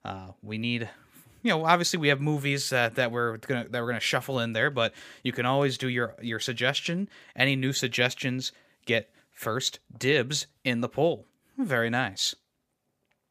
Uh, we need you know obviously we have movies uh, that we're going to that we're going to shuffle in there but you can always do your, your suggestion any new suggestions get first dibs in the poll very nice